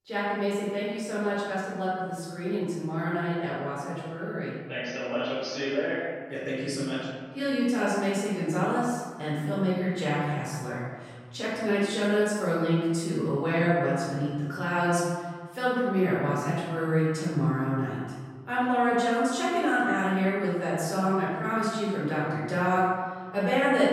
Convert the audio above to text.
Jack and may say thank you so much best of luck with the screening tomorrow night at Wasatch Brewery thanks so much hope to see you there yeah thank you so much Heal Utah's Macy Gonzalez and filmmaker Jack Hessler. Check tonight's show notes for a link to Aware What's Beneath the Clouds, film premiere at Wasatch Brewery tomorrow night. I'm Laura Jones, checking on out of here with that song I promised you from Dr. Dog, a band that,